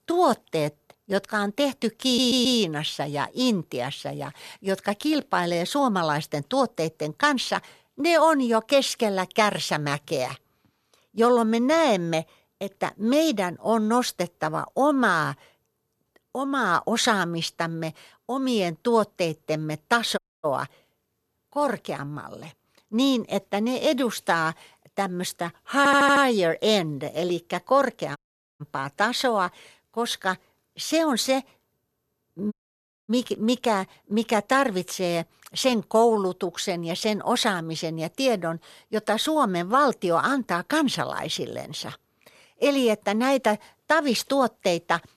tuotteet, jotka on tehty Kiinassa ja Intiassa ja jotka kilpailevat suomalaisten tuotteiden kanssa, ne on jo keskellä Kärsämäkeä, jolloin me näemme, että meidän on nostettava omaa omaa osaamistamme, omien tuotteittemme tasoa korkeammalle niin, että ne edustaa tämmöistä higher end eli korkeampaa tasoa, koska se on se, mikä, mikä tarvitsee sen koulutuksen ja sen osaamisen ja tiedon, jota Suomen valtio antaa kansalaisillensa. Eli että näitä tavistuotteita